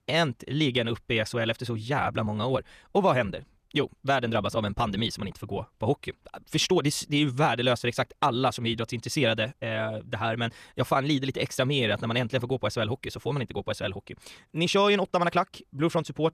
är äntligen uppe i SHL efter så jävla många år. Och vad händer? Jo, världen drabbas av en pandemi som man inte får gå på hockey. Förstår, det, det är ju värdelöst för exakt alla som är idrottsintresserade, eh, det här, men jag fan lider lite extra med er att när man äntligen får gå på SHL-hockey så får man inte gå på SHL-hockey. Ni kör ju en åttamannaklack, Bluefront